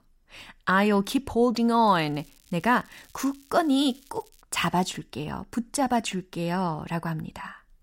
I'll keep holding on. 내가 굳건히 꼭 잡아줄게요, 붙잡아줄게요라고 합니다.